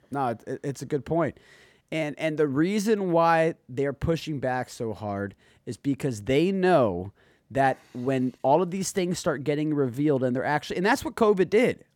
no it's a good point and And the reason why they're pushing back so hard is because they know, that when all of these things start getting revealed and they're actually and that's what covid did